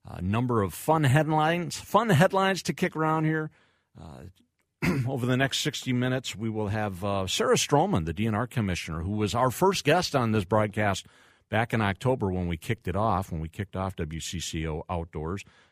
A number of fun headlines, fun headlines to kick around here. Uh, over the next 60 minutes, we will have uh, Sarah Stroman, the DNR Commissioner, who was our first guest on this broadcast back in October when we kicked it off. When we kicked off WCCO Outdoors,